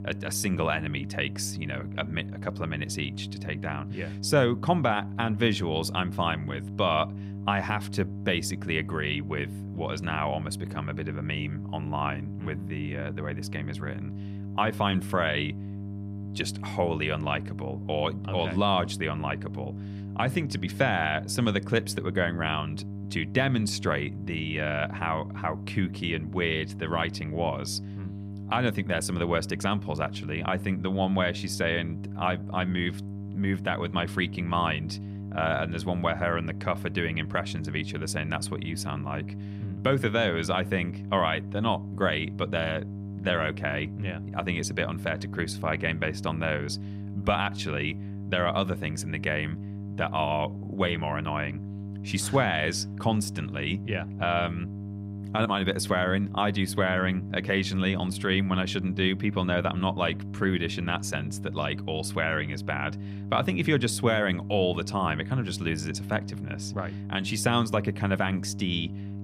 a, a single enemy takes, you know, a, a couple of minutes each to take down. Yeah. So combat and visuals, I'm fine with. But, I have to basically agree with what has now almost become a bit of a meme online mm-hmm. with the uh, the way this game is written. I find Frey just wholly unlikable or okay. or largely unlikable. I think to be fair, some of the clips that were going around to demonstrate the uh, how how kooky and weird the writing was. Mm. I don't think they are some of the worst examples actually. I think the one where she's saying I, I moved moved that with my freaking mind. Uh, and there's one where her and the cuff are doing impressions of each other, saying "That's what you sound like." Mm. Both of those, I think, all right, they're not great, but they're they're okay. Yeah, I think it's a bit unfair to crucify a game based on those. But actually, there are other things in the game that are way more annoying. She swears constantly. Yeah. Um, i don't mind a bit of swearing i do swearing occasionally on stream when i shouldn't do people know that i'm not like prudish in that sense that like all swearing is bad but i think if you're just swearing all the time it kind of just loses its effectiveness right and she sounds like a kind of angsty